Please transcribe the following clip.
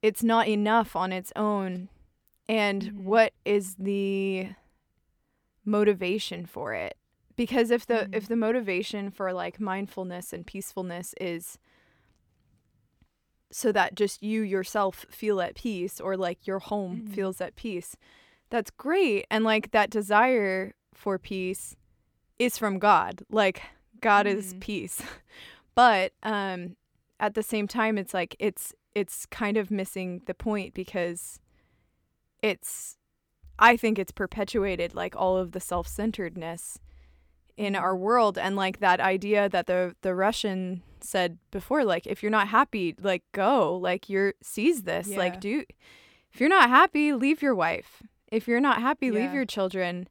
it's not enough on its own and mm. what is the motivation for it because if the mm-hmm. if the motivation for like mindfulness and peacefulness is so that just you yourself feel at peace or like your home mm-hmm. feels at peace, that's great. And like that desire for peace is from God. Like God mm-hmm. is peace. but um, at the same time, it's like it's it's kind of missing the point because it's, I think it's perpetuated like all of the self-centeredness in our world and like that idea that the the russian said before like if you're not happy like go like you're seize this yeah. like do if you're not happy leave your wife if you're not happy yeah. leave your children